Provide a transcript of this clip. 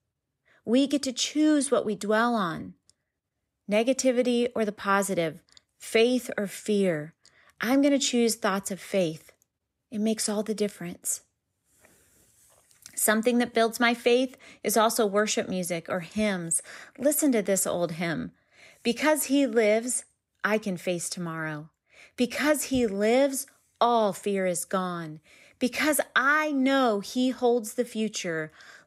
We get to choose what we dwell on. Negativity or the positive, faith or fear. I'm going to choose thoughts of faith. It makes all the difference. Something that builds my faith is also worship music or hymns. Listen to this old hymn. Because he lives, I can face tomorrow. Because he lives, all fear is gone. Because I know he holds the future.